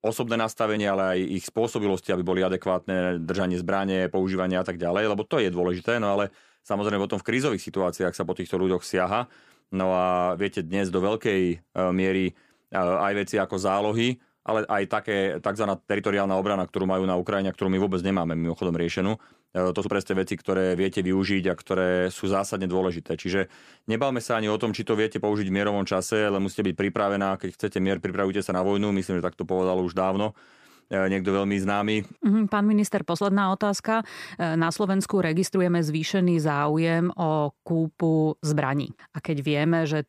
osobné nastavenie, ale aj ich spôsobilosti, aby boli adekvátne držanie zbranie, používanie a tak ďalej, lebo to je dôležité, no ale samozrejme potom v krízových situáciách sa po týchto ľuďoch siaha. No a viete, dnes do veľkej miery aj veci ako zálohy, ale aj také, takzvaná teritoriálna obrana, ktorú majú na Ukrajine, a ktorú my vôbec nemáme mimochodom riešenú, to sú presne veci, ktoré viete využiť a ktoré sú zásadne dôležité. Čiže nebáme sa ani o tom, či to viete použiť v mierovom čase, ale musíte byť pripravená. Keď chcete mier, pripravujte sa na vojnu. Myslím, že takto povedalo už dávno niekto veľmi známy. Pán minister, posledná otázka. Na Slovensku registrujeme zvýšený záujem o kúpu zbraní. A keď vieme, že